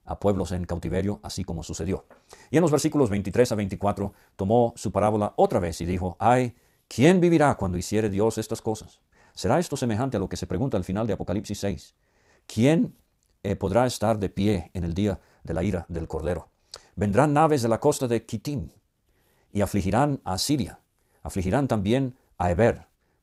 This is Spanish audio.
a pueblos en cautiverio, así como sucedió. Y en los versículos 23 a 24, tomó su parábola otra vez y dijo, ay, ¿quién vivirá cuando hiciere Dios estas cosas? ¿Será esto semejante a lo que se pregunta al final de Apocalipsis 6? ¿Quién eh, podrá estar de pie en el día de la ira del Cordero? ¿Vendrán naves de la costa de Kitim y afligirán a Siria? ¿Afligirán también a Eber,